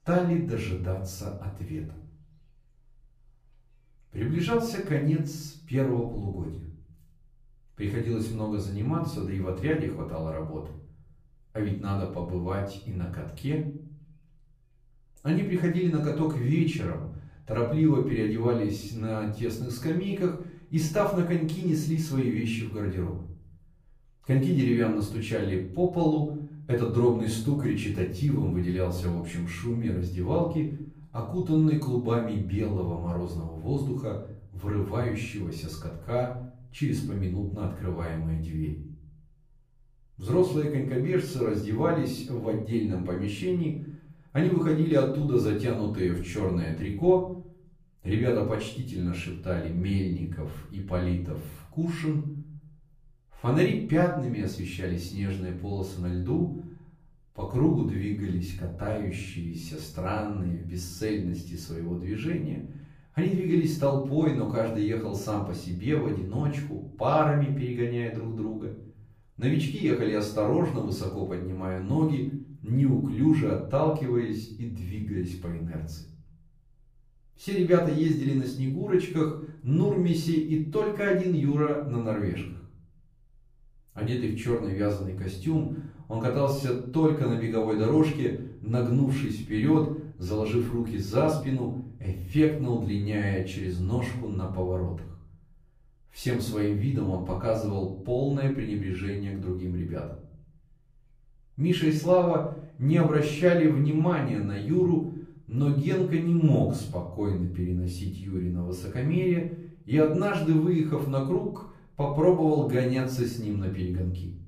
дожидаться ответа. Приближался конец первого полугодия. Приходилось много заниматься, да и в отряде хватало работы. А ведь надо побывать и на катке. Они приходили на каток вечером, торопливо переодевались на тесных скамейках и, став на коньки, несли свои вещи в гардероб. Коньки деревянно стучали по полу, этот дробный стук речитативом выделялся в общем шуме раздевалки, окутанной клубами белого морозного воздуха, врывающегося с катка, через поминутно открываемые двери. Взрослые конькобежцы раздевались в отдельном помещении. Они выходили оттуда, затянутые в черное трико. Ребята почтительно шептали мельников и политов кушин. Фонари пятнами освещали снежные полосы на льду. По кругу двигались катающиеся странные в бесцельности своего движения. Они двигались толпой, но каждый ехал сам по себе, в одиночку, парами перегоняя друг друга. Новички ехали осторожно, высоко поднимая ноги, неуклюже отталкиваясь и двигаясь по инерции. Все ребята ездили на снегурочках, нурмисе и только один Юра на норвежках. Одетый в черный вязаный костюм, он катался только на беговой дорожке, нагнувшись вперед, заложив руки за спину эффектно удлиняя через ножку на поворотах. Всем своим видом он показывал полное пренебрежение к другим ребятам. Миша и Слава не обращали внимания на Юру, но Генка не мог спокойно переносить Юри на высокомерие и однажды, выехав на круг, попробовал гоняться с ним на перегонки.